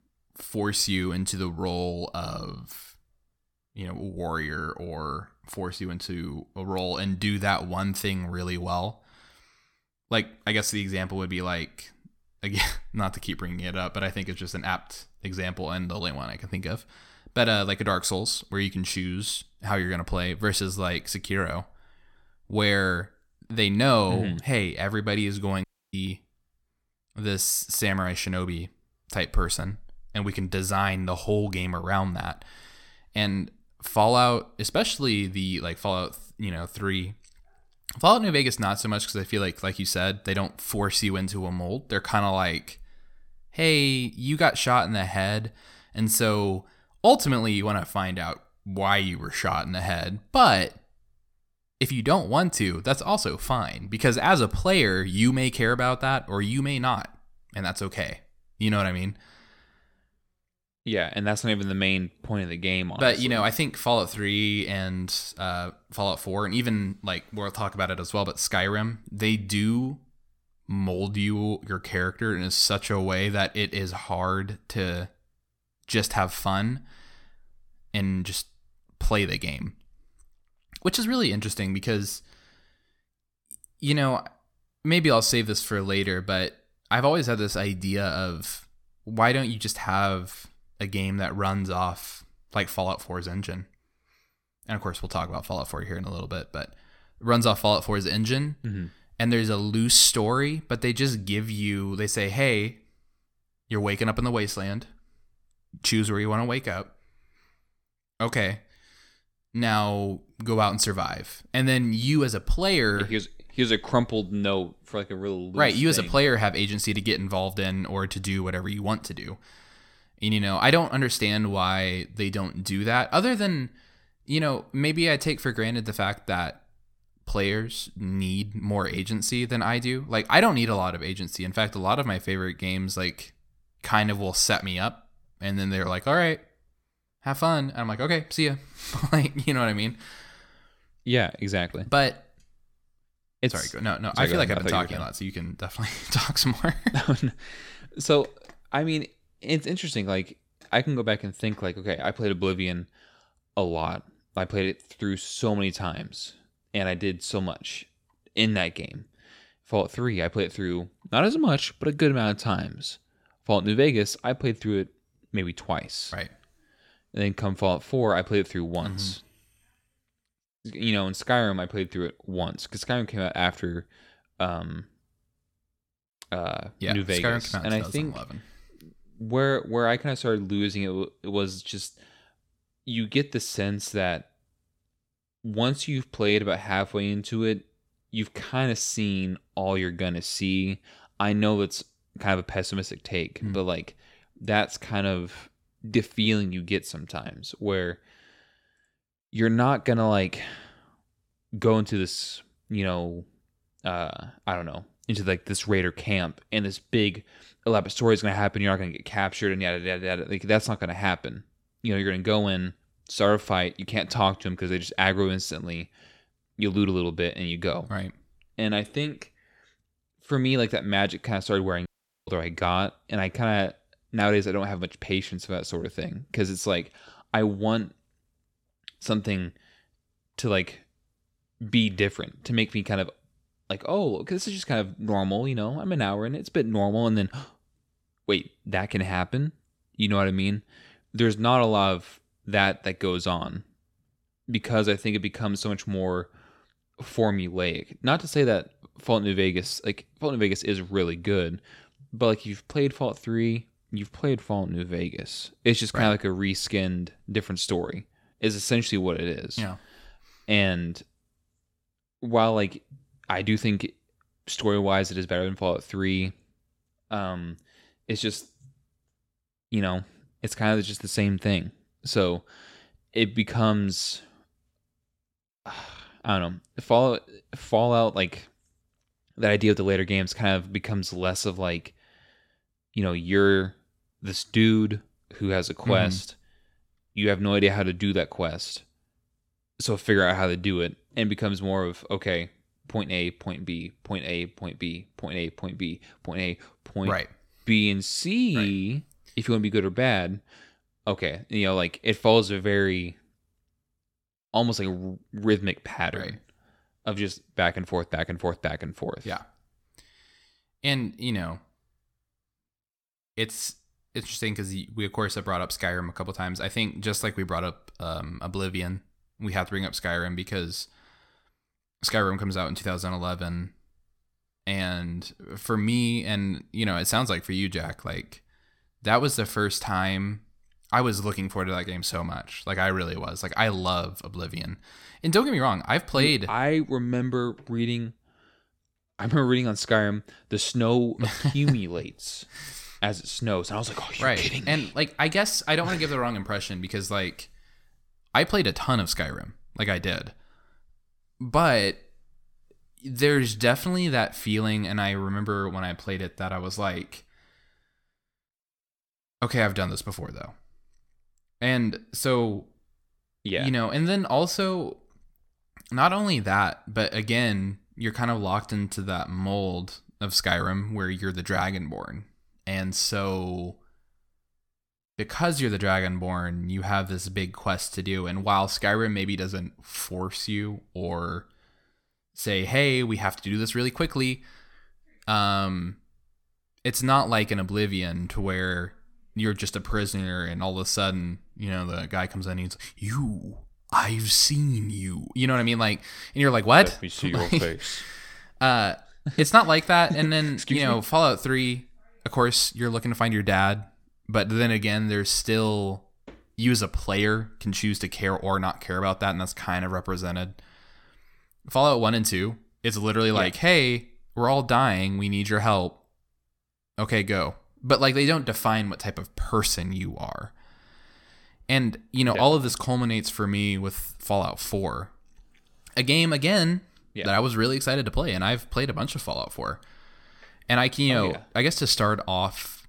force you into the role of you know, a warrior or force you into a role and do that one thing really well. Like, I guess the example would be like, again, not to keep bringing it up, but I think it's just an apt example and the only one I can think of. But uh, like a Dark Souls where you can choose how you're going to play versus like Sekiro where they know, mm-hmm. hey, everybody is going be this samurai shinobi type person and we can design the whole game around that. And Fallout, especially the like Fallout, you know, three Fallout New Vegas, not so much because I feel like, like you said, they don't force you into a mold, they're kind of like, Hey, you got shot in the head, and so ultimately, you want to find out why you were shot in the head. But if you don't want to, that's also fine because as a player, you may care about that or you may not, and that's okay, you know what I mean yeah and that's not even the main point of the game honestly. but you know i think fallout 3 and uh, fallout 4 and even like we'll talk about it as well but skyrim they do mold you your character in such a way that it is hard to just have fun and just play the game which is really interesting because you know maybe i'll save this for later but i've always had this idea of why don't you just have a Game that runs off like Fallout 4's engine, and of course, we'll talk about Fallout 4 here in a little bit. But it runs off Fallout 4's engine, mm-hmm. and there's a loose story. But they just give you they say, Hey, you're waking up in the wasteland, choose where you want to wake up. Okay, now go out and survive. And then you, as a player, here's, here's a crumpled note for like a real loose right. You, thing. as a player, have agency to get involved in or to do whatever you want to do. And, you know, I don't understand why they don't do that other than, you know, maybe I take for granted the fact that players need more agency than I do. Like, I don't need a lot of agency. In fact, a lot of my favorite games, like, kind of will set me up and then they're like, all right, have fun. And I'm like, okay, see ya. like, you know what I mean? Yeah, exactly. But it's. Sorry, go, no, no, sorry, I feel like ahead. I've been talking a lot, so you can definitely talk some more. so, I mean,. It's interesting. Like I can go back and think. Like okay, I played Oblivion a lot. I played it through so many times, and I did so much in that game. Fallout Three, I played it through not as much, but a good amount of times. Fallout New Vegas, I played through it maybe twice. Right. And then come Fallout Four, I played it through once. Mm-hmm. You know, in Skyrim, I played through it once because Skyrim came out after. um uh yeah, New Vegas, Skyrim came out in and 7-11. I think where where i kind of started losing it, it was just you get the sense that once you've played about halfway into it you've kind of seen all you're going to see i know it's kind of a pessimistic take mm-hmm. but like that's kind of the feeling you get sometimes where you're not going to like go into this you know uh i don't know into like this raider camp and this big elaborate story is going to happen. You're not going to get captured and yada, yada yada Like that's not going to happen. You know you're going to go in, start a fight. You can't talk to them because they just aggro instantly. You loot a little bit and you go. Right. And I think for me, like that magic kind of started wearing older I got, and I kind of nowadays I don't have much patience for that sort of thing because it's like I want something to like be different to make me kind of. Like, oh, okay, this is just kind of normal, you know. I'm an hour and it. it's a bit normal and then oh, wait, that can happen, you know what I mean? There's not a lot of that that goes on. Because I think it becomes so much more formulaic. Not to say that Fault New Vegas, like Fault New Vegas is really good, but like you've played Fault Three, you've played Fault New Vegas. It's just right. kind of like a reskinned different story, is essentially what it is. Yeah. And while like i do think story-wise it is better than fallout 3 um, it's just you know it's kind of just the same thing so it becomes i don't know fallout, fallout like that idea of the later games kind of becomes less of like you know you're this dude who has a quest mm-hmm. you have no idea how to do that quest so figure out how to do it and it becomes more of okay Point A, point B, point A, point B, point A, point B, point A, point B, point right. point B and C. Right. If you want to be good or bad, okay. You know, like it follows a very almost like a rhythmic pattern right. of just back and forth, back and forth, back and forth. Yeah. And, you know, it's interesting because we, of course, have brought up Skyrim a couple times. I think just like we brought up um, Oblivion, we have to bring up Skyrim because. Skyrim comes out in two thousand and eleven, and for me and you know it sounds like for you Jack like that was the first time I was looking forward to that game so much like I really was like I love Oblivion, and don't get me wrong I've played I remember reading, I remember reading on Skyrim the snow accumulates as it snows and I was like oh you right. kidding and me. like I guess I don't want to give the wrong impression because like I played a ton of Skyrim like I did but there's definitely that feeling and I remember when I played it that I was like okay, I've done this before though. And so yeah. You know, and then also not only that, but again, you're kind of locked into that mold of Skyrim where you're the dragonborn. And so because you're the dragonborn, you have this big quest to do. And while Skyrim maybe doesn't force you or say, Hey, we have to do this really quickly, um, it's not like an oblivion to where you're just a prisoner and all of a sudden, you know, the guy comes in and he's like, You, I've seen you. You know what I mean? Like and you're like, What? See your face. Uh it's not like that. And then you know, me? Fallout Three, of course, you're looking to find your dad. But then again, there's still, you as a player can choose to care or not care about that. And that's kind of represented. Fallout 1 and 2, it's literally like, hey, we're all dying. We need your help. Okay, go. But like, they don't define what type of person you are. And, you know, all of this culminates for me with Fallout 4, a game, again, that I was really excited to play. And I've played a bunch of Fallout 4. And I can, you know, I guess to start off,